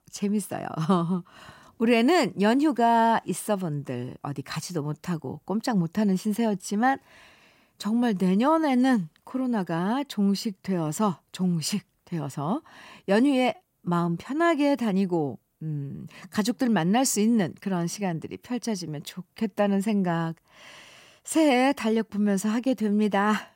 재밌어요. 올해는 연휴가 있어 본들, 어디 가지도 못하고 꼼짝 못하는 신세였지만, 정말 내년에는 코로나가 종식되어서, 종식되어서, 연휴에 마음 편하게 다니고, 음, 가족들 만날 수 있는 그런 시간들이 펼쳐지면 좋겠다는 생각, 새해 달력 보면서 하게 됩니다.